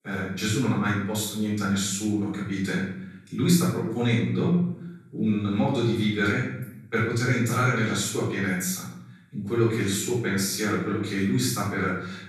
Eh, Gesù non ha mai imposto niente a nessuno, capite? Lui sta proponendo un modo di vivere per poter entrare nella sua pienezza, in quello che è il suo pensiero, quello che lui sta per